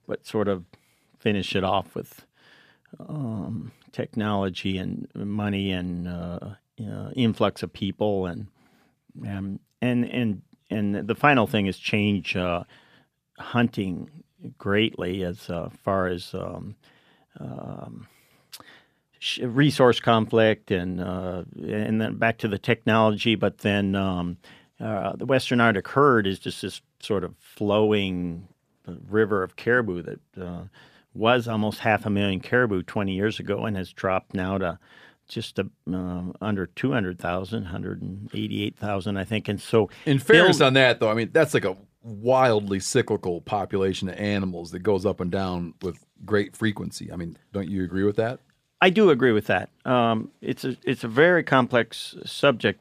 but sort of finish it off with um, technology and money and uh, you know, influx of people and, and, and, and, and the final thing is change uh, hunting greatly as uh, far as, um, um resource conflict and uh and then back to the technology but then um uh, the western arctic herd is just this sort of flowing river of caribou that uh was almost half a million caribou 20 years ago and has dropped now to just a, uh, under 200,000, 188,000 I think and so in fairness on that though i mean that's like a wildly cyclical population of animals that goes up and down with great frequency. I mean, don't you agree with that? I do agree with that. Um, it's, a, it's a very complex subject